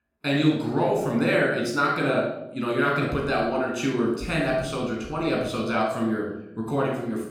and you'll grow from there it's not gonna you know you're not gonna put that one or two or ten episodes or twenty episodes out from your recording from your